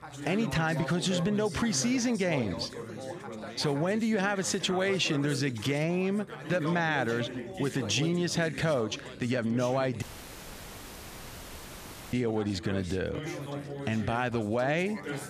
any time because there's been no preseason games. So, when do you have a situation, there's a game that matters with a genius head coach that you have no idea what he's going to do? And by the way,